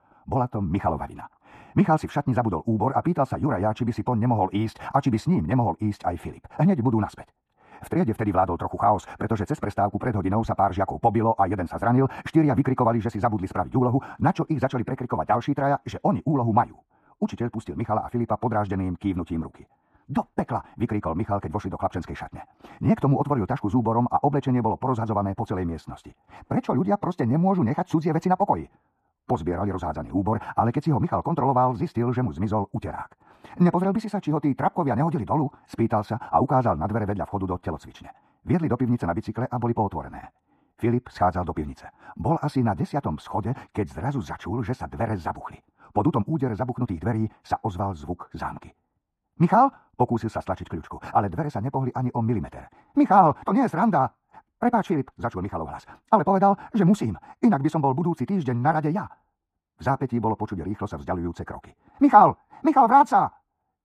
Bola to Michalova vina. Michal si v šatni zabudol úbor a pýtal sa Juraja, či by si pon nemohol ísť a či by s ním nemohol ísť aj Filip. Hneď budú naspäť. V triede vtedy vládol trochu chaos, pretože cez prestávku pred hodinou sa pár žiakov pobilo a jeden sa zranil, štyria vykrikovali, že si zabudli spraviť úlohu, na čo ich začali prekrikovať ďalší traja, že oni úlohu majú. Učiteľ pustil Michala a Filipa podráždeným kývnutím ruky. Do pekla, vykríkol Michal, keď vošli do chlapčenskej šatne. Niekto mu otvoril tašku s úborom a oblečenie bolo porozhadzované po celej miestnosti. Prečo ľudia proste nemôžu nechať cudzie veci na pokoji? Pozbierali rozhádzaný úbor, ale keď si ho Michal kontroloval, zistil, že mu zmizol uterák. Nepozrel by si sa, či ho tí trapkovia nehodili dolu? Spýtal sa a ukázal na dvere vedľa vchodu do telocvične. Viedli do pivnice na bicykle a boli pootvorené. Filip schádzal do pivnice. Bol asi na desiatom schode, keď zrazu začul, že sa dvere zabuchli. Pod útom úder zabuchnutých dverí sa ozval zvuk zámky. – Michal? – pokúsil sa stlačiť kľučku, ale dvere sa nepohli ani o milimeter. – Michal, to nie je sranda! – Prepáč, Filip, začul Michalov hlas. Ale povedal, že musím, inak by som bol budúci týždeň na rade ja. V zápetí bolo počuť rýchlo sa vzdialujúce kroky. Michal! Michal, vráca!